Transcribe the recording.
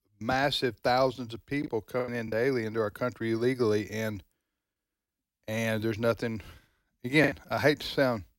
massive thousands of people coming in daily into our country illegally and and there's nothing again i hate to sound